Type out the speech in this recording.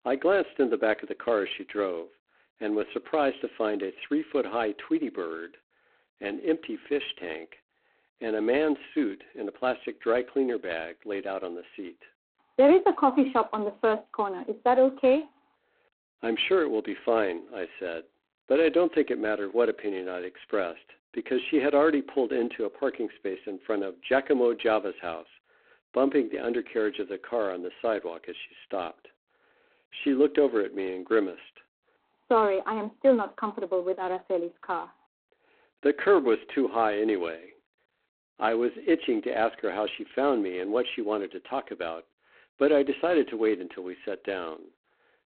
I glanced in the back of the car as she drove and was surprised to find a three foot high Tweety bird, an empty fish tank, and a man's suit in a plastic dry cleaner bag laid out on the seat. There is a coffee shop on the first corner. Is that okay? I'm sure it will be fine," I said. But I don't think it mattered what opinion I'd expressed, because she had already pulled into a parking space in front of Giacomo Java's house, bumping the undercarriage of the car on the sidewalk as she stopped. She looked over at me and grimaced. "Sorry, I am still not comfortable with Araceli's car." The curb was too high anyway. I was itching to ask her how she found me and what she wanted to talk about, but I decided to wait until we sat down.